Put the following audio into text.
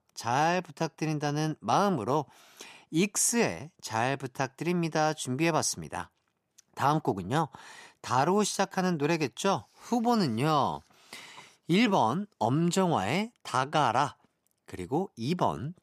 잘 부탁드린다는 마음으로 익스에 잘 부탁드립니다. 준비해봤습니다. 다음 곡은요. 다로 시작하는 노래겠죠. 후보는요. 1번 엄정화의 다가라 그리고 2번